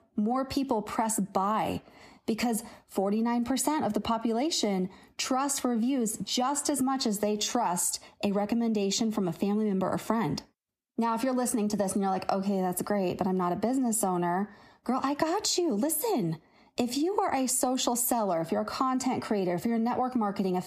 more people press buy because 49% of the population trust reviews just as much as they trust a recommendation from a family member or friend. Now, if you're listening to this and you're like, okay, that's great, but I'm not a business owner. Girl, I got you. Listen, if you are a social seller, if you're a content creator, if you're network marketing,